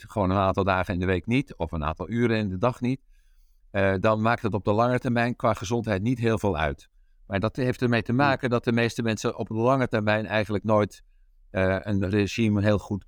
gewoon een aantal dagen in de week niet of een aantal uren in de dag niet, uh, dan maakt het op de lange termijn qua gezondheid niet heel veel uit. Maar dat heeft ermee te maken dat de meeste mensen op de lange termijn eigenlijk nooit uh, een regime heel goed